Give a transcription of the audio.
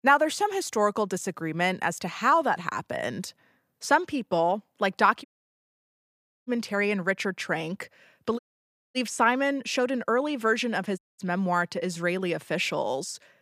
Now, there's some historical disagreement as to how that happened. Some people, like documentarian Richard Trank, believe Simon showed an early version of his memoir to Israeli officials,